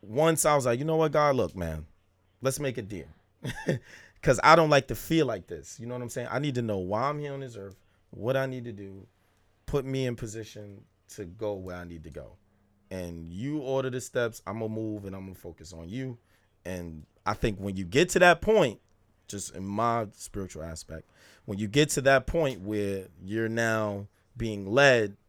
once I was like, you know what, God, look, man, let's make a deal because I don't like to feel like this, you know what I'm saying? I need to know why I'm here on this earth. What I need to do, put me in position to go where I need to go. And you order the steps, I'm going to move and I'm going to focus on you. And I think when you get to that point, just in my spiritual aspect, when you get to that point where you're now being led